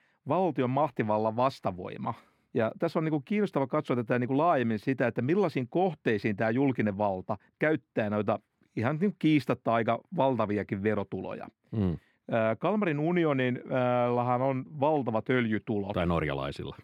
valtion mahtivalla vastavoima. Ja tässä on niin kiinnostava katsoa tätä niin laajemmin sitä, että millaisiin kohteisiin tämä julkinen valta käyttää noita ihan niin aika valtaviakin verotuloja. Hmm. Kalmarin unionillahan on valtavat öljytulot. Tai norjalaisilla.